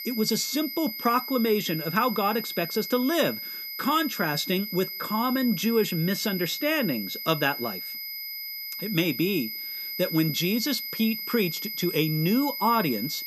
It was a simple proclamation of how God expects us to live, contrasting with common Jewish misunderstandings of that life. It may be that when Jesus pe- preached to a new audience,